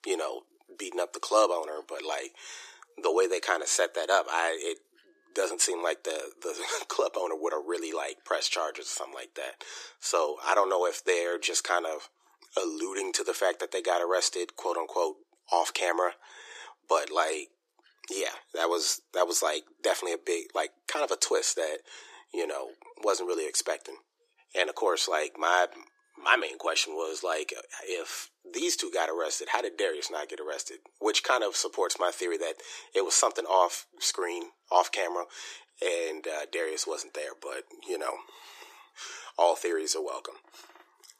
you know beating up the club owner but like the way they kind of set that up i it doesn't seem like the the club owner would have really like press charges or something like that so i don't know if they're just kind of alluding to the fact that they got arrested quote unquote off camera but like yeah that was that was like definitely a big like kind of a twist that you know wasn't really expecting and of course like my my main question was like, if these two got arrested, how did Darius not get arrested? Which kind of supports my theory that it was something off screen, off camera, and uh, Darius wasn't there. But you know, all theories are welcome.